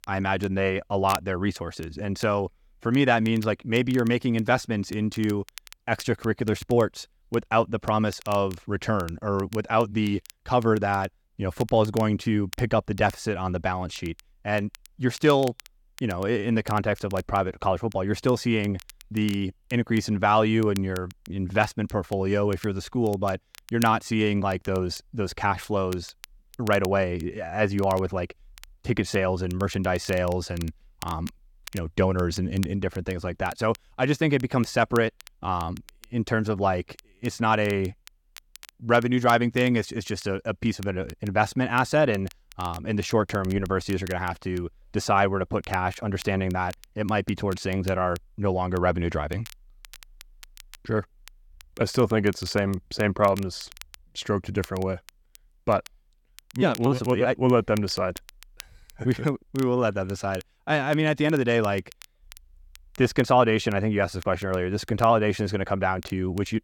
i imagine they allot their resources and so for me that means like maybe you're making investments into extracurricular sports without the promise of return or without the cover that you know football is going to pick up the deficit on the balance sheet and you're still you know in the context of like private college football you're still seeing the increase in value in your investment portfolio if you're the school but you're not seeing like those those cash flows Right away, as you are with like ticket sales and merchandise sales and, um, you know, donors and, and, and different things like that. So I just think it becomes separate um, in terms of like it's not a revenue driving thing. It's, it's just a, a piece of an investment asset. And um, in the short term, universities are going to have to decide where to put cash, understanding that it might be towards things that are no longer revenue driving. Sure. I still think it's the same, same problem, just stroked a different way. Yeah, we'll, we'll, we'll, we'll let them decide. we, we will let them decide. I, I mean, at the end of the day, like this consolidation. I think you asked this question earlier. This consolidation is going to come down to which you,